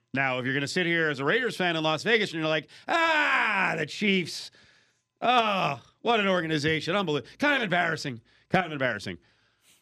Now, if you're gonna sit here as a Raiders fan in Las Vegas and you're like, ah, the Chiefs, oh, what an organization. Unbelievable kind of embarrassing. Kind of embarrassing.